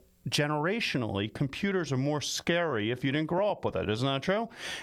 generationally computers are more scary if you didn't grow up with it. Isn't that true?